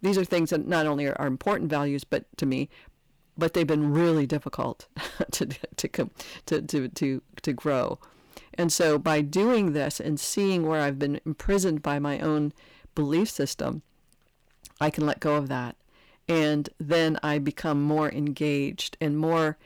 these are things that not only are, are important values but to me but they've been really difficult to, to, to, to, to, to grow and so by doing this and seeing where i've been imprisoned by my own belief system i can let go of that and then i become more engaged and more